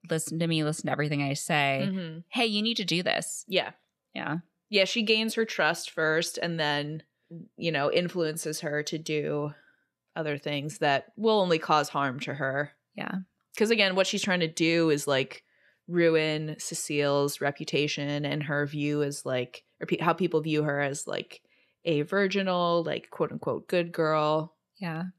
listen to me, listen to everything I say. Mm-hmm. Hey, you need to do this. Yeah. Yeah. Yeah. She gains her trust first and then, you know, influences her to do other things that will only cause harm to her. Yeah. Cause again, what she's trying to do is like ruin Cecile's reputation and her view as like, or pe- how people view her as like, a virginal like quote-unquote good girl yeah